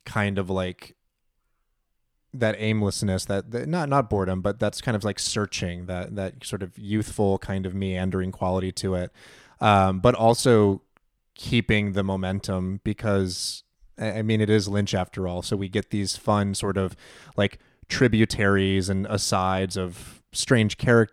kind of like that aimlessness that, that not not boredom, but that's kind of like searching that that sort of youthful kind of meandering quality to it. Um, but also keeping the momentum because. I mean, it is Lynch after all. So we get these fun, sort of like tributaries and asides of strange